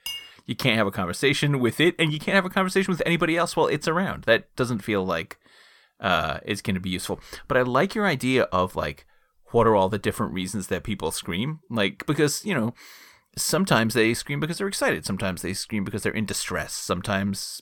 you can't have a conversation with it and you can't have a conversation with anybody else while it's around that doesn't feel like uh, is going to be useful, but I like your idea of like what are all the different reasons that people scream? Like because you know sometimes they scream because they're excited, sometimes they scream because they're in distress, sometimes